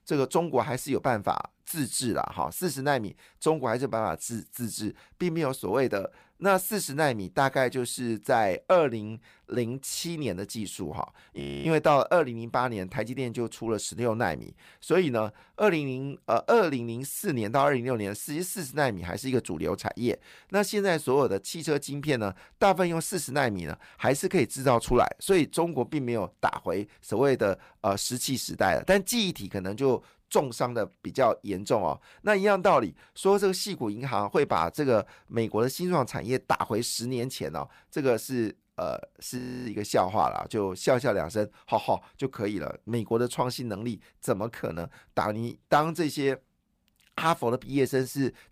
这个中国还是有办法自制了哈，四十纳米中国还是有办法自自制，并没有所谓的。那四十纳米大概就是在二零零七年的技术哈，因为到二零零八年台积电就出了十六纳米，所以呢、呃，二零零呃二零零四年到二零六年，其实四十纳米还是一个主流产业。那现在所有的汽车晶片呢，大部分用四十纳米呢，还是可以制造出来，所以中国并没有打回所谓的呃石器时代了。但记忆体可能就。重伤的比较严重哦，那一样道理，说这个戏谷银行会把这个美国的新创产业打回十年前哦，这个是呃是一个笑话啦，就笑笑两声，好好就可以了。美国的创新能力怎么可能打你？当这些哈佛的毕业生是